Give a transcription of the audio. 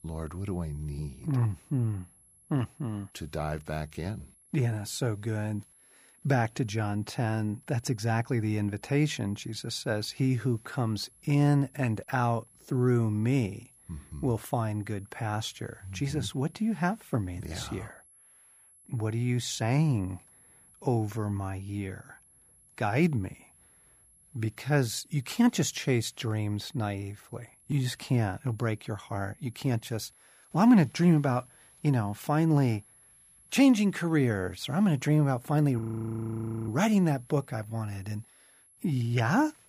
Lord, what do I need mm-hmm. Mm-hmm. to dive back in? Yeah, that's so good. Back to John 10. That's exactly the invitation, Jesus says. He who comes in and out through me. Mm-hmm. Will find good pasture. Mm-hmm. Jesus, what do you have for me this yeah. year? What are you saying over my year? Guide me. Because you can't just chase dreams naively. You just can't. It'll break your heart. You can't just, well, I'm going to dream about, you know, finally changing careers or I'm going to dream about finally writing that book I've wanted. And yeah,